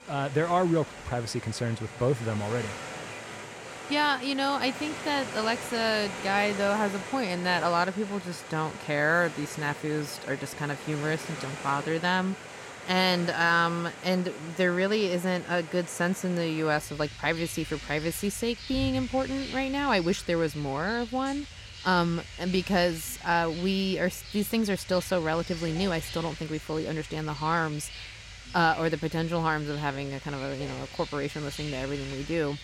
there are real privacy concerns with both of them already. Yeah. You know, I think that Alexa guy, though, has a point in that a lot of people just don't care. These snafus are just kind of humorous and don't bother them. And um, and there really isn't a good sense in the U.S. of like privacy for privacy's sake being important right now. I wish there was more of one Um, because uh, we are these things are still so relatively new. I still don't think we fully understand the harms uh, or the potential harms of having a kind of, a you know, a corporation listening to everything we do.